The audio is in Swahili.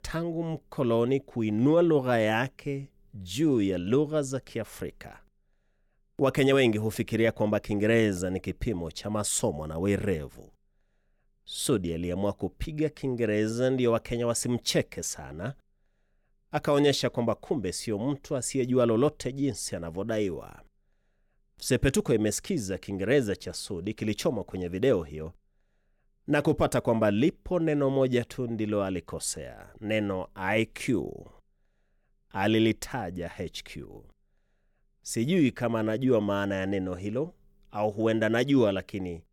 tangu mkoloni kuinua lugha yake juu ya lugha za kiafrika wakenya wengi hufikiria kwamba kiingereza ni kipimo cha masomo na werevu sudi so, aliamua kupiga kiingereza ndiyo wakenya wasimcheke sana akaonyesha kwamba kumbe sio mtu asiyejua lolote jinsi anavyodaiwa sepetuko imesikiza kiingereza cha sudi kilichoma kwenye video hiyo na kupata kwamba lipo neno moja tu ndilo alikosea neno iq alilitaja hq sijui kama najua maana ya neno hilo au huenda najua lakini